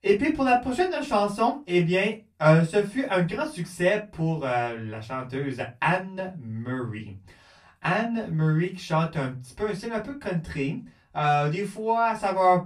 Et puis, pour la prochaine chanson, eh bien, euh, ce fut un grand succès pour euh, la chanteuse Anne Murray. Anne Murray chante un petit peu, un style un peu country, euh, des fois à saveur